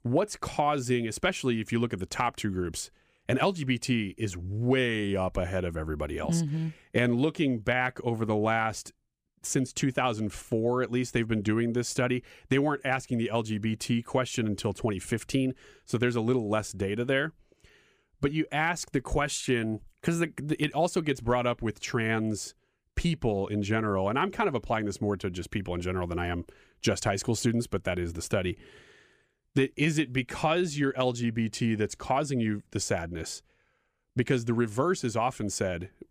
what's causing, especially if you look at the top two groups, and LGBT is way up ahead of everybody else. Mm-hmm. And looking back over the last, since 2004, at least, they've been doing this study. They weren't asking the LGBT question until 2015. So there's a little less data there. But you ask the question, because it also gets brought up with trans people in general and i'm kind of applying this more to just people in general than i am just high school students but that is the study that is it because you're lgbt that's causing you the sadness because the reverse is often said